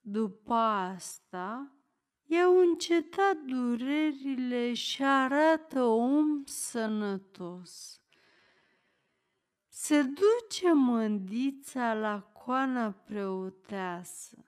după asta, i-au încetat durerile și arată om sănătos. Se duce mândița la coana preoteasă.